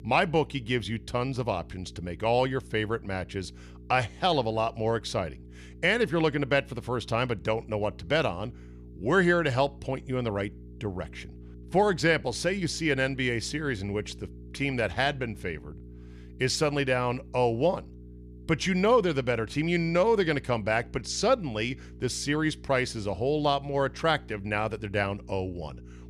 mybookie gives you tons of options to make all your favorite matches a hell of a lot more exciting. And if you're looking to bet for the first time but don't know what to bet on, we're here to help point you in the right direction. For example, say you see an NBA series in which the team that had been favored is suddenly down 0-1. But you know they're the better team. You know they're going to come back. But suddenly, the series price is a whole lot more attractive now that they're down 0 1.